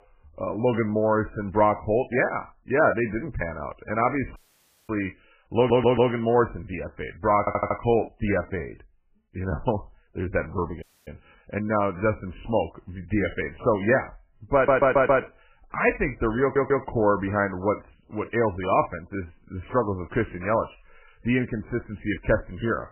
Logan Morris, and Brock Holt, yeah, yeah, they didn't pan out. And obviously, Logan Morrison, and DFA'd, Brock Holt DFA'd, you know, there's that verb again, and now Justin Smoke DFA'd, so yeah, but i think the real core behind what's, what ails the offense is the struggles of christian yelich, the inconsistency of keston hira,